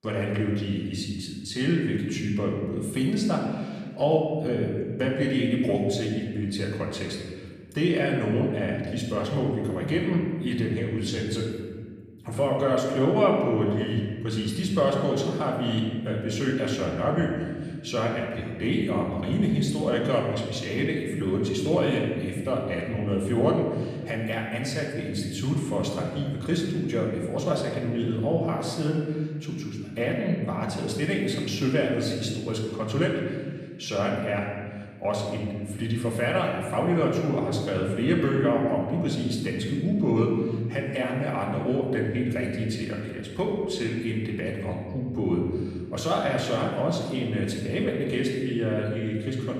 Hvordan blev de i sin tid til? Hvilke typer ubåde findes der? Og hvad bliver de egentlig brugt til i en militær kontekst? Det er nogle af de spørgsmål, vi kommer igennem i den her udsendelse. For at gøre os klogere på lige præcis de spørgsmål, så har vi besøg af Søren Nørby. Søren er PhD og marinehistoriker med speciale i flådens historie efter 1814. Han er ansat ved Institut for Strategi og Krigsstudier ved Forsvarsakademiet og har siden 2018 varetaget stillingen som søværnets historiske konsulent. Søren er også en flittig forfatter af faglitteratur og har skrevet flere bøger om lige præcis danske ubåde. Han er med andre ord den helt rigtige til at klæres på til en debat om ubåde. Og så er Søren også en tilbagevendende gæst i, i